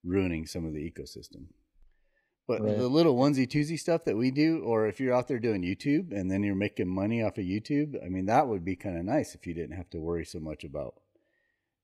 ruining some of the ecosystem. But right. the little onesie twosie stuff that we do, or if you're out there doing YouTube and then you're making money off of YouTube, I mean, that would be kind of nice if you didn't have to worry so much about